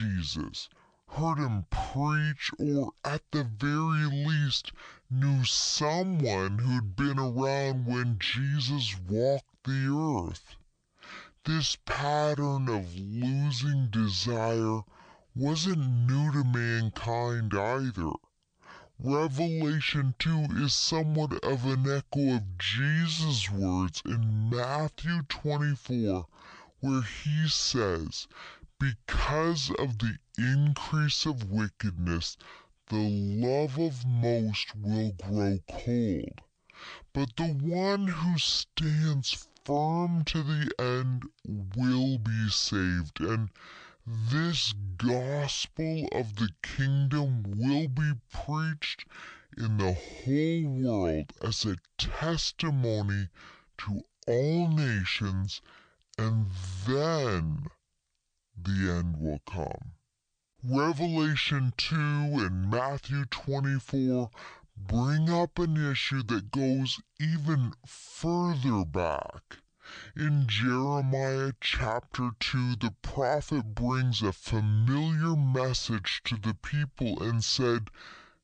heard him preach, or, at the very least, knew someone who'd been around when Jesus walked the earth. This pattern of losing desire wasn't new to mankind either. Revelation 2 is somewhat of an echo of Jesus' words in Matthew 24, where he says, Because of the increase of wickedness, the love of most will grow cold. But the one who stands firm to the end will be saved, and this gospel of the kingdom will be preached in the whole world as a testimony to all nations, and then the end will come. Revelation 2 and Matthew 24 bring up an issue that goes even further back. In Jeremiah chapter 2, the prophet brings a familiar message to the people and said,